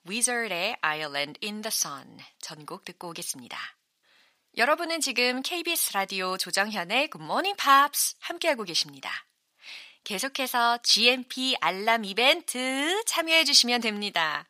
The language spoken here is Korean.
Wizard의 Island in the Sun 전곡 듣고 오겠습니다. 여러분은 지금 KBS 라디오 조정현의 Good Morning Pops 함께하고 계십니다. 계속해서 GMP 알람 이벤트 참여해주시면 됩니다.